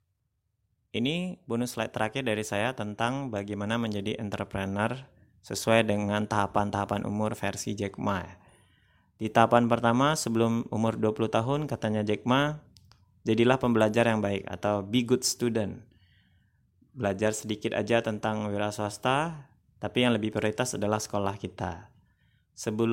Ini bonus slide terakhir dari saya tentang bagaimana menjadi entrepreneur sesuai dengan tahapan-tahapan umur versi Jack Ma. Di tahapan pertama sebelum umur 20 tahun katanya Jack Ma, jadilah pembelajar yang baik atau be good student. Belajar sedikit aja tentang wira swasta, tapi yang lebih prioritas adalah sekolah kita.